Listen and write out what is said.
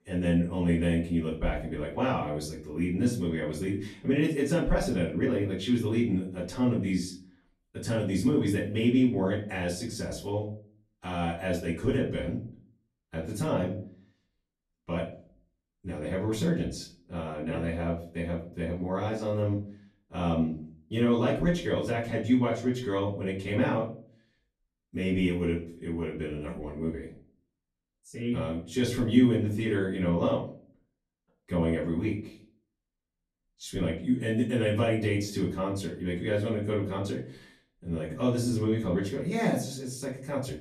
and then only then can you look back and be like, "Wow, I was like the lead in this movie. I was lead. I mean, it, it's unprecedented, really. Like she was the lead in a ton of these, a ton of these movies that maybe weren't as successful uh, as they could have been at the time, but now they have a resurgence. Uh, now yeah. they have they have they have more eyes on them. Um, you know, like Rich Girl. Zach, had you watched Rich Girl when it came out, maybe it would have it would have been a number one movie. See, um, just from you in the theater, you know, alone, going every week, just being like you, and, and inviting dates to a concert. You're like, you guys want to go to a concert? And they're like, oh, this is a movie called Rich Girl. Yeah, it's it's like a concert.